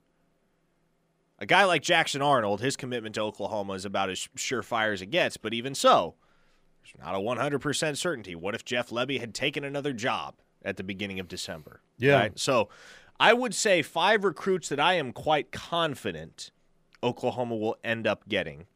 A guy like Jackson Arnold, his commitment to Oklahoma is about as sure surefire as it gets, but even so, there's not a 100% certainty. What if Jeff Levy had taken another job at the beginning of December? Yeah. Right? So... I would say five recruits that I am quite confident Oklahoma will end up getting.